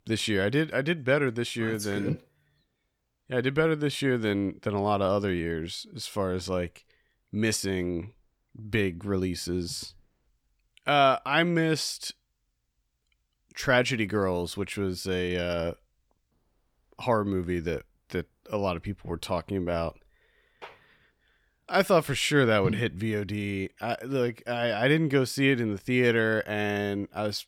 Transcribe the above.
This year, I did. I did better this year That's than. Good. Yeah, I did better this year than than a lot of other years, as far as like missing big releases. Uh, I missed Tragedy Girls, which was a uh horror movie that that a lot of people were talking about i thought for sure that would hit vod i like I, I didn't go see it in the theater and